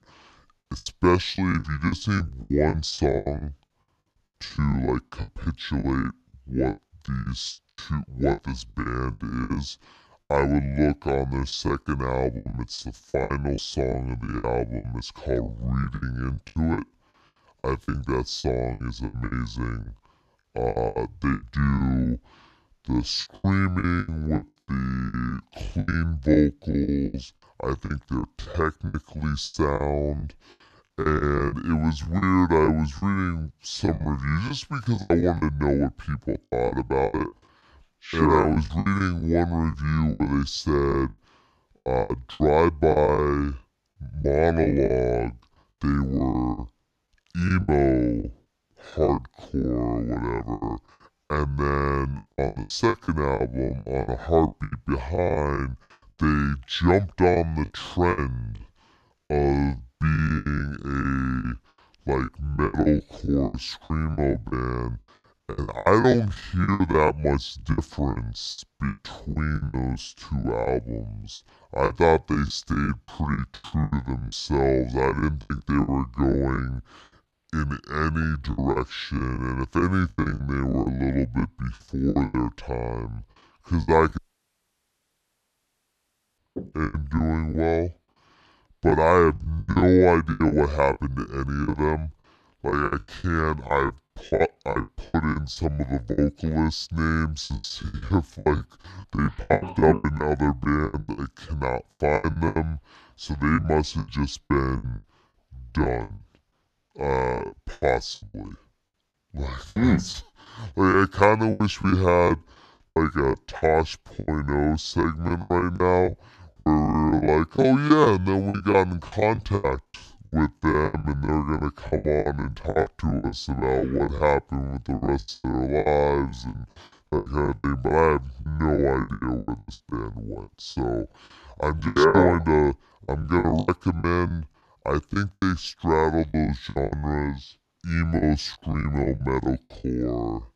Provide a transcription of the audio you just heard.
especially if you just need one song to like capitulate what these two what this band is i would look on their second album it's the final song of the album it's called reading into it i think that song is amazing uh, they do the screaming with the clean vocals i think they're technically sound and it was weird i was reading some reviews just because i wanted to know what people thought about it sure. and i was reading one review where they said uh, Drive by Monologue, they were emo, hardcore, or whatever. And then on the second album, on a heartbeat behind, they jumped on the trend of being a like metalcore screamo band. And I don't hear that much difference between those two albums. I thought they stayed pretty true to themselves. I didn't think they were going in any direction. And if anything, they were a little bit before their time because I could and doing well but i have no idea what happened to any of them like i can't i've pu- I put in some of the vocalist names to see if like they popped up in other bands i cannot find them so they must have just been done uh, possibly like, like I kind of wish we had like a Tosh .0 segment right now, where we were like, "Oh yeah," and then we got in contact with them, and they're gonna come on and talk to us about what happened with the rest of their lives and that kind of thing. But I have no idea where this band went, so I'm just yeah. going to I'm gonna recommend. I think they straddle those genres: emo, screamo, metalcore